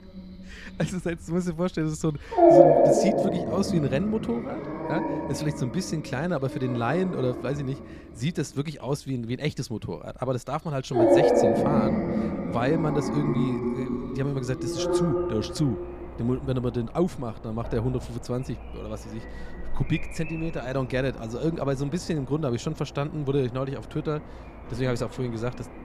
Also, musst du musst dir vorstellen, das, so ein, das sieht wirklich aus wie ein Rennmotorrad. Ja? Ist vielleicht so ein bisschen kleiner, aber für den Laien oder weiß ich nicht, sieht das wirklich aus wie ein, wie ein echtes Motorrad. Aber das darf man halt schon mit 16 fahren, weil man das irgendwie. Die haben immer gesagt, das ist zu, das ist zu. Wenn man den aufmacht, dann macht der 125 oder was weiß ich, Kubikzentimeter. I don't get it. Also aber so ein bisschen im Grunde habe ich schon verstanden, wurde ich neulich auf Twitter. Deswegen habe ich es auch vorhin gesagt, dass,